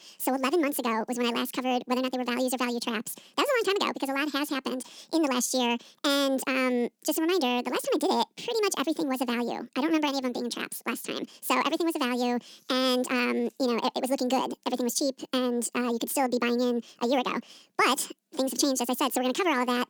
So 11 months ago was when I last covered whether or not they were values or value traps. That was a long time ago because a lot has happened in the last year. And um, just a reminder the last time I did it, pretty much everything was a value. I don't remember any of them being in traps last time. So everything was a value and um, you know it, it was looking good everything was cheap and uh, you could still be buying in a year ago but things have changed as i said so we're going to cover all of that